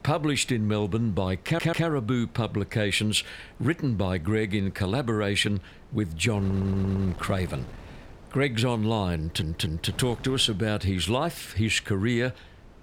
Published in Melbourne by Caribou Publications, written by Greg in collaboration with John Craven. Greg's online to talk to us about his life, his career,